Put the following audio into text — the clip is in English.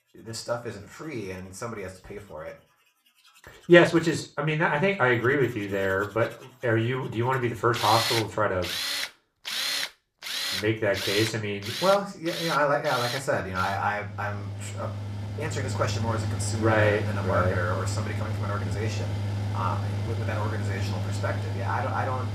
this stuff isn't free and somebody has to pay for it. Yes, which is I mean I think I agree with you there, but are you do you want to be the first hospital to try to make that case? I mean, well, yeah, you know, I like yeah, like I said, you know, I I I'm tr- uh, answering this question more as a consumer right, than, than a marketer right. or somebody coming from an organization uh you know with, with that organizational perspective. Yeah, I don't I don't